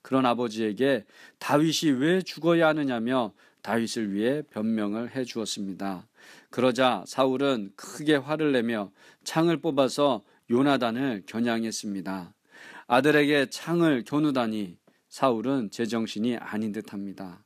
그런 아버지에게 다윗이 왜 죽어야 하느냐며 다윗을 위해 변명을 해 주었습니다. 그러자 사울은 크게 화를 내며 창을 뽑아서 요나단을 겨냥했습니다. 아들에게 창을 겨누다니 사울은 제정신이 아닌 듯 합니다.